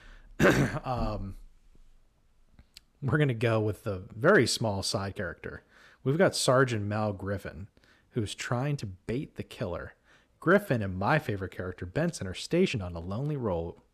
um, we're going to go with the very small side character we've got sergeant mal griffin who's trying to bait the killer griffin and my favorite character benson are stationed on a lonely road